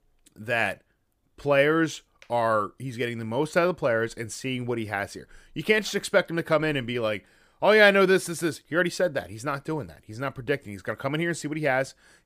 that players are he's getting the most out of the players and seeing what he has here. You can't just expect him to come in and be like. Oh yeah, I know this. This is he already said that he's not doing that. He's not predicting. He's gonna come in here and see what he has.